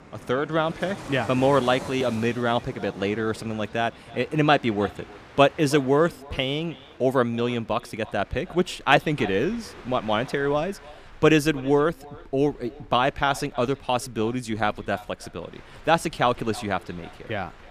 a third round pick. Yeah, but more likely a mid round pick, a bit later or something like that. And it might be worth it. But is it worth paying? Over a million bucks to get that pick, which I think it is monetary wise. But is it worth bypassing other possibilities you have with that flexibility? That's the calculus you have to make here. Yeah.